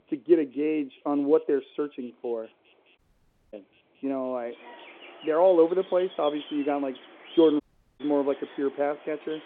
to get a gauge on what they're searching for ends you know like they're all over the place obviously you got like jordan who's more of like a pure pass catcher